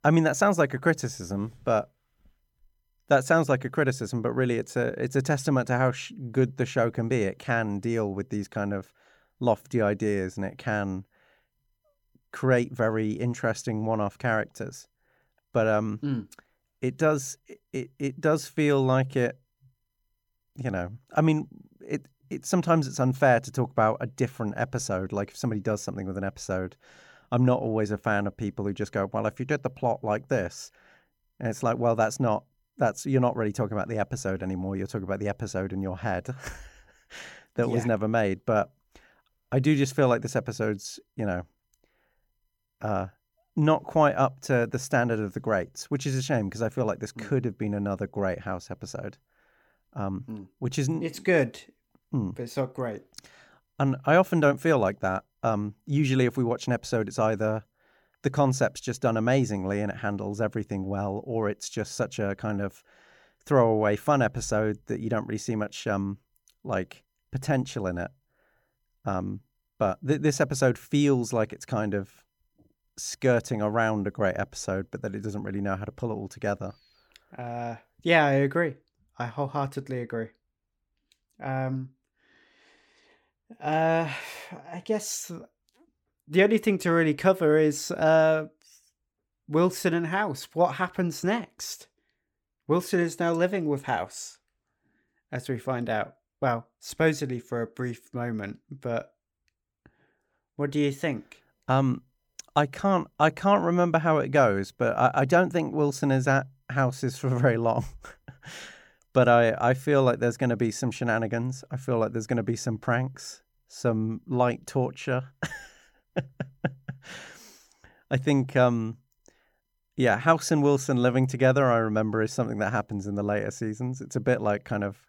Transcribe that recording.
I mean that sounds like a criticism but that sounds like a criticism but really it's a it's a testament to how sh- good the show can be it can deal with these kind of lofty ideas and it can create very interesting one-off characters but um mm. it does it, it does feel like it you know i mean it it sometimes it's unfair to talk about a different episode like if somebody does something with an episode I'm not always a fan of people who just go, "Well, if you did the plot like this," and it's like, "Well, that's not that's you're not really talking about the episode anymore. You're talking about the episode in your head that yeah. was never made." But I do just feel like this episode's, you know, uh, not quite up to the standard of the greats, which is a shame because I feel like this mm. could have been another great House episode. Um, mm. Which isn't—it's good, mm. but it's not great and i often don't feel like that um usually if we watch an episode it's either the concept's just done amazingly and it handles everything well or it's just such a kind of throwaway fun episode that you don't really see much um like potential in it um but th- this episode feels like it's kind of skirting around a great episode but that it doesn't really know how to pull it all together uh yeah i agree i wholeheartedly agree um uh, I guess the only thing to really cover is uh, Wilson and House. What happens next? Wilson is now living with House, as we find out. Well, supposedly for a brief moment, but what do you think? Um, I can't. I can't remember how it goes, but I, I don't think Wilson is at House's for very long. but I, I feel like there's going to be some shenanigans i feel like there's going to be some pranks some light torture i think um yeah house and wilson living together i remember is something that happens in the later seasons it's a bit like kind of